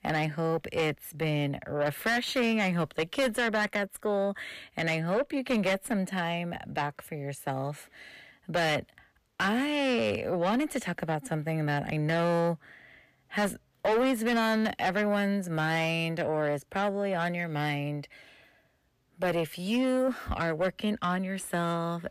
And I hope it's been refreshing. I hope the kids are back at school. And I hope you can get some time back for yourself. But I wanted to talk about something that I know has always been on everyone's mind or is probably on your mind but if you are working on yourself